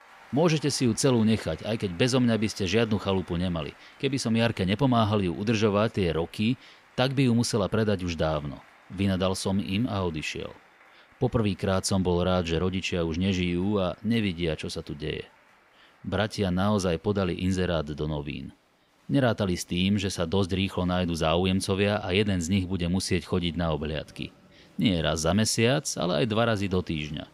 Môžete si ju celú nechať, aj keď mňa by ste žiadnu chalupu nemali. Keby som Jarke nepomáhal ju udržovať tie roky, tak by ju musela predať už dávno. Vynadal som im a odišiel. Poprvýkrát som bol rád, že rodičia už nežijú a nevidia, čo sa tu deje. Bratia naozaj podali inzerát do novín. Nerátali s tým, že sa dosť rýchlo nájdu záujemcovia a jeden z nich bude musieť chodiť na obliadky. Nie raz za mesiac, ale aj dva razy do týždňa.